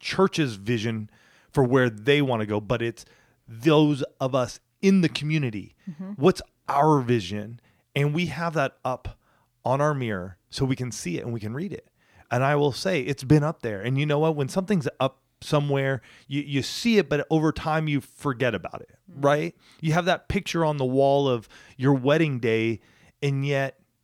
church's vision for where they want to go, but it's those of us in the community. Mm-hmm. What's our vision? And we have that up on our mirror so we can see it and we can read it. And I will say it's been up there. And you know what, when something's up somewhere you, you see it but over time you forget about it mm-hmm. right you have that picture on the wall of your wedding day and yet